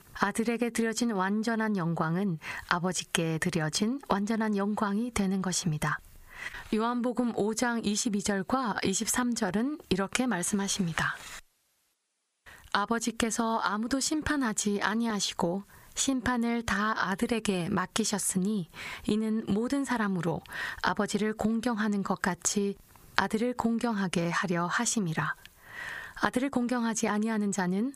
아들에게 드려진 완전한 영광은 아버지께 드려진 완전한 영광이 되는 것입니다. 요한복음 5장 22절과 23절은 이렇게 말씀하십니다. 아버지께서 아무도 심판하지 아니하시고 심판을 다 아들에게 맡기셨으니 이는 모든 사람으로 아버지를 공경하는 것 같이 아들을 공경하게 하려 하심이라. 아들을 공경하지 아니하는 자는